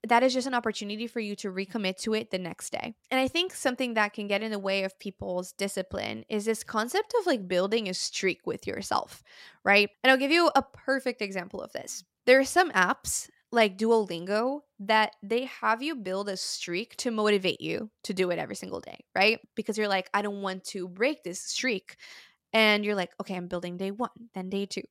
That is just an opportunity for you to recommit to it the next day. And I think something that can get in the way of people's discipline is this concept of like building a streak with yourself, right? And I'll give you a perfect example of this. There are some apps like Duolingo that they have you build a streak to motivate you to do it every single day, right? Because you're like, I don't want to break this streak. And you're like, okay, I'm building day one, then day two,